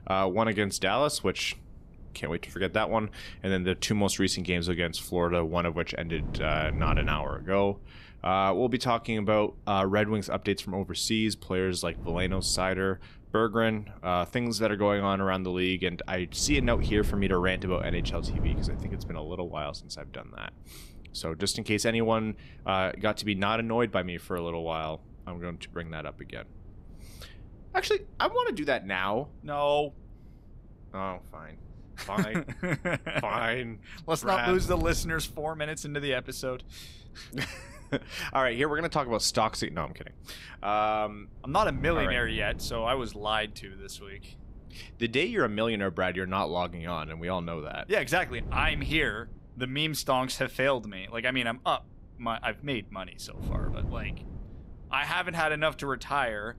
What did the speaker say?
one against Dallas, which can't wait to forget that one and then the two most recent games against florida one of which ended uh, not an hour ago uh, we'll be talking about uh, red wings updates from overseas players like valenno sider bergren uh, things that are going on around the league and i see a note here for me to rant about nhl tv because i think it's been a little while since i've done that so just in case anyone uh, got to be not annoyed by me for a little while i'm going to bring that up again actually i want to do that now no oh fine Fine. Fine. let's brat. not lose the listeners four minutes into the episode. all right, here we're gonna talk about stock seat No, I'm kidding. Um I'm not a millionaire right. yet, so I was lied to this week. The day you're a millionaire, Brad, you're not logging on, and we all know that. Yeah, exactly. I'm here. The meme stonks have failed me. Like, I mean, I'm up my I've made money so far, but like I haven't had enough to retire.